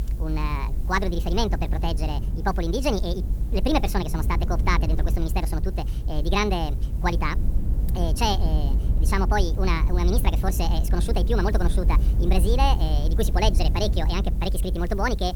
un uh, quadro di riferimento per proteggere i popoli indigeni e i, le prime persone che sono state cooptate dentro questo ministero sono tutte eh, di grande qualità. E c'è, eh, diciamo poi una, una ministra che forse è sconosciuta di più, ma molto conosciuta in Brasile e eh, di cui si può leggere parecchio e anche parecchi scritti molto buoni, che è